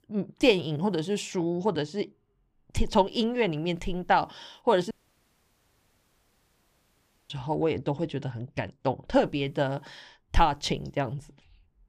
嗯，电影或者是书，或者是听从音乐里面听到，或者是时候，我也都会觉得很感动，特别的 touching 这样子。